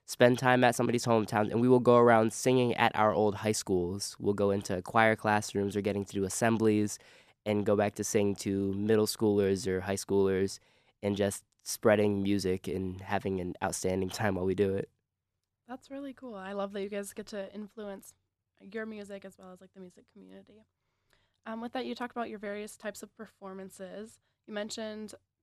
spend time at somebody's hometown, and we will go around singing at our old high schools, we'll go into choir classrooms or getting to do assemblies, and go back to sing to middle schoolers or high schoolers and just spreading music and having an outstanding time while we do it. that's really cool. i love that you guys get to influence your music as well as like the music community. Um, with that, you talked about your various types of performances. You mentioned